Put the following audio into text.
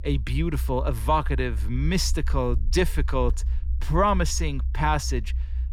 a beautiful, evocative, mystical, difficult, promising passage.